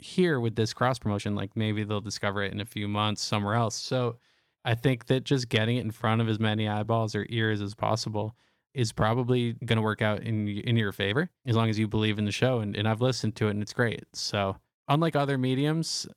here with this cross promotion like maybe they'll discover it in a few months somewhere else so i think that just getting it in front of as many eyeballs or ears as possible is probably going to work out in, in your favor as long as you believe in the show and, and i've listened to it and it's great so unlike other mediums